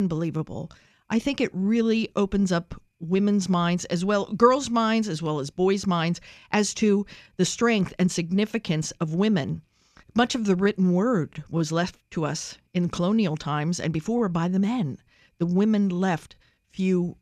i think it really opens up women's minds as well girls minds as well as boys minds as to the strength and significance of women much of the written word was left to us in colonial times and before by the men the women left few